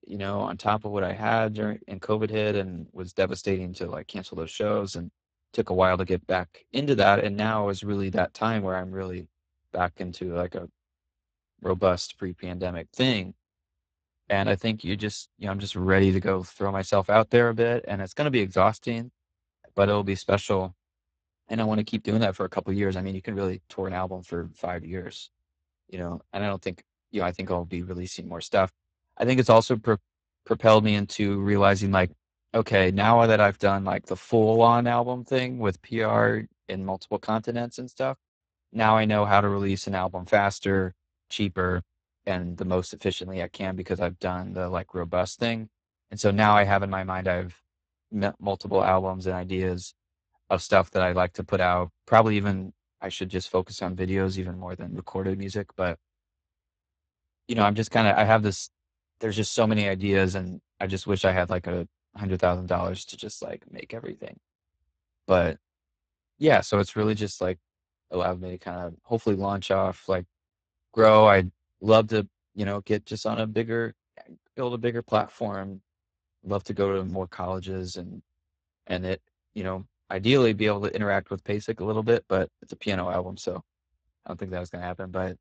you know on top of what i had during and covid hit and was devastating to like cancel those shows and took a while to get back into that and now is really that time where i'm really back into like a robust pre-pandemic thing and i think you just you know i'm just ready to go throw myself out there a bit and it's going to be exhausting but it'll be special and i want to keep doing that for a couple of years i mean you can really tour an album for five years you know and i don't think you know i think i'll be releasing more stuff i think it's also pro- propelled me into realizing like okay now that i've done like the full on album thing with pr in multiple continents and stuff now i know how to release an album faster Cheaper and the most efficiently I can because I've done the like robust thing. And so now I have in my mind, I've met multiple albums and ideas of stuff that I like to put out. Probably even I should just focus on videos even more than recorded music. But you know, I'm just kind of, I have this, there's just so many ideas and I just wish I had like a hundred thousand dollars to just like make everything. But yeah, so it's really just like allowed me to kind of hopefully launch off like. Grow. I'd love to, you know, get just on a bigger, build a bigger platform. Love to go to more colleges and, and it, you know, ideally be able to interact with PASIC a little bit, but it's a piano album. So I don't think that was going to happen. But